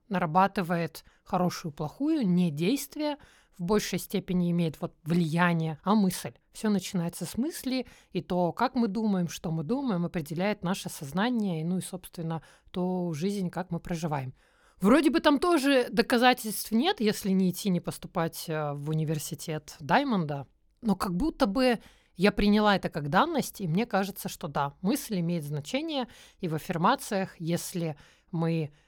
нарабатывает хорошую, плохую, не действие, в большей степени имеет вот влияние, а мысль. Все начинается с мысли, и то, как мы думаем, что мы думаем, определяет наше сознание, и, ну и, собственно, ту жизнь, как мы проживаем. Вроде бы там тоже доказательств нет, если не идти, не поступать в университет Даймонда, но как будто бы я приняла это как данность, и мне кажется, что да, мысль имеет значение, и в аффирмациях, если мы